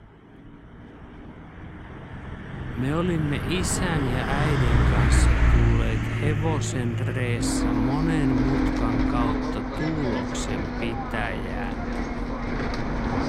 Me olimme isän ja äidin kanssa tulleet hevosen reessä monen mutkan kautta tuuloksen pitäjään,